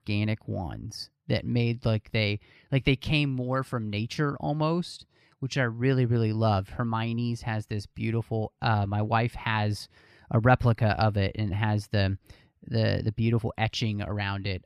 wands. That made like they like they came more from nature almost, which I really really love. Hermione's has this beautiful. Uh, my wife has a replica of it, and it has the, the the beautiful etching around it